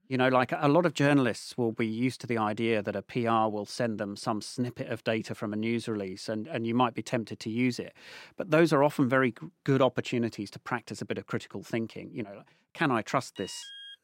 You know, like a lot of journalists will be used to the idea that a PR will send them some snippet of data from a news release, and, and you might be tempted to use it. But those are often very good opportunities to practice a bit of critical thinking. You know, can I trust this